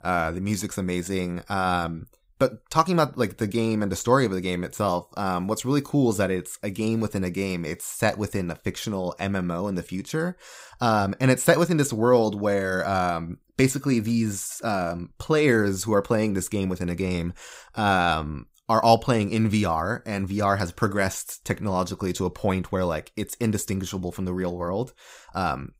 the music's amazing um, but talking about like the game and the story of the game itself, um, what's really cool is that it's a game within a game. It's set within a fictional MMO in the future. Um, and it's set within this world where um basically these um players who are playing this game within a game um are all playing in VR, and VR has progressed technologically to a point where like it's indistinguishable from the real world. Um